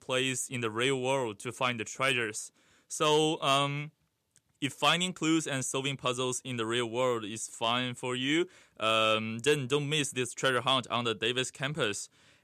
place in the real world to find the treasures. So, um, if finding clues and solving puzzles in the real world is fine for you, um, then don't miss this treasure hunt on the Davis campus.